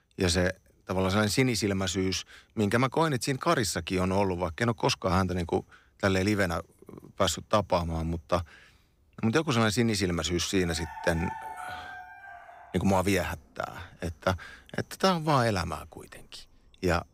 Ja se tavallaan sinisilmäisyys, minkä mä koen, että siinä Karissakin on ollut, vaikka en ole koskaan häntä niin kuin tälleen livenä päässyt tapaamaan, mutta mutta joku sellainen sinisilmäisyys siinä sitten niin kuin mua viehättää, että, että tämä on vaan elämää kuitenkin. Ja,